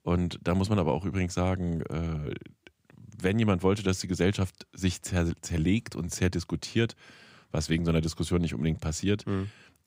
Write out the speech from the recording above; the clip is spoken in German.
Und da muss man aber auch übrigens sagen, äh, wenn jemand wollte, dass die Gesellschaft sich zer- zerlegt und zerdiskutiert, was wegen so einer Diskussion nicht unbedingt passiert, mhm.